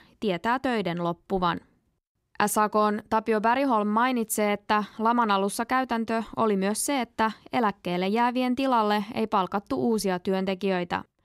tietää töiden loppuvan. S.A.K. Tapio Bäriholm mainitsee, että laman alussa käytäntö oli myös se, että eläkkeelle jäävien tilalle ei palkattu uusia työntekijöitä.